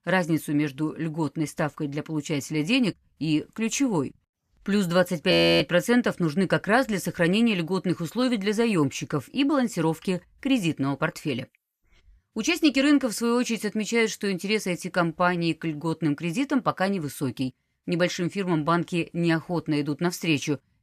разницу между льготной ставкой для получателя денег и ключевой. Плюс 25% нужны как раз для сохранения льготных условий для заемщиков и балансировки кредитного портфеля. Участники рынка, в свою очередь, отмечают, что интерес эти компании к льготным кредитам пока невысокий. Небольшим фирмам банки неохотно идут навстречу.